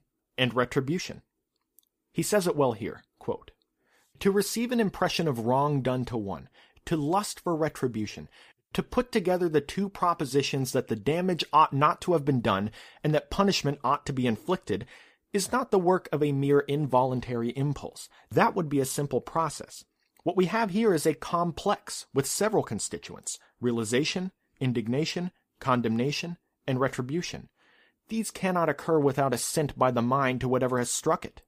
and retribution. He says it well here quote, to receive an impression of wrong done to one to lust for retribution to put together the two propositions that the damage ought not to have been done and that punishment ought to be inflicted is not the work of a mere involuntary impulse that would be a simple process what we have here is a complex with several constituents realization indignation condemnation and retribution these cannot occur without assent by the mind to whatever has struck it